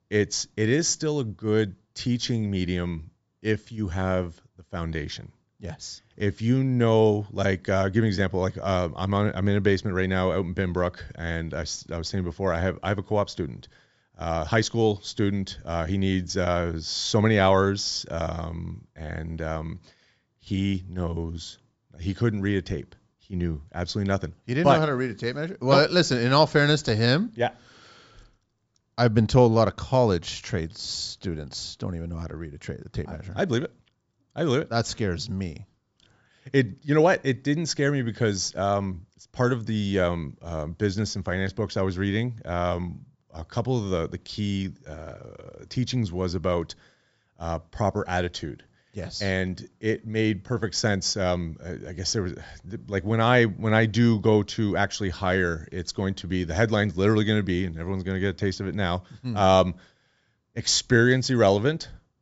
it's it is still a good teaching medium if you have the foundation. Yes. If you know, like, uh, give me an example. Like, uh, I'm on, I'm in a basement right now out in Bimbrook, and I, I was saying before I have I have a co-op student, uh, high school student. Uh, he needs uh, so many hours, um, and um, he knows he couldn't read a tape. He knew absolutely nothing. He didn't but, know how to read a tape measure. Well, oh. listen. In all fairness to him, yeah. I've been told a lot of college trade students don't even know how to read a trade the tape measure. I, I believe it. I believe it. That scares me. It, you know what? It didn't scare me because it's um, part of the um, uh, business and finance books I was reading. Um, a couple of the, the key uh, teachings was about uh, proper attitude. Yes, and it made perfect sense um, i guess there was like when i when i do go to actually hire it's going to be the headline's literally going to be and everyone's going to get a taste of it now mm-hmm. um, experience irrelevant